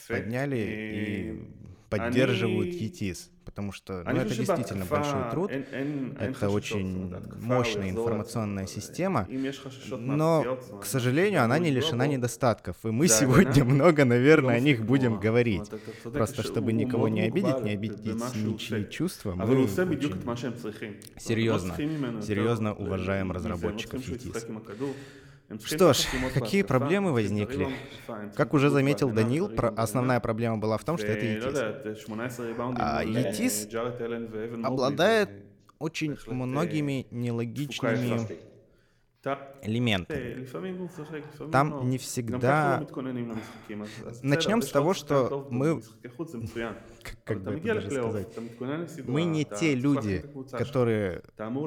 подняли и поддерживают ETS. Потому что, ну, это действительно большой труд. Это очень мощная информационная система но, к сожалению, она не лишена недостатков, и мы сегодня много, наверное, о них будем говорить. Просто чтобы никого не обидеть, не обидеть ничьи чувства, мы очень серьезно, серьезно уважаем разработчиков ETIS. Что ж, какие проблемы возникли? Как уже заметил Данил, основная проблема была в том, что это ETIS. ETIS обладает очень многими нелогичными элементами. Там не всегда... Начнем с того, что мы... Как бы это даже сказать? Мы не те люди, которые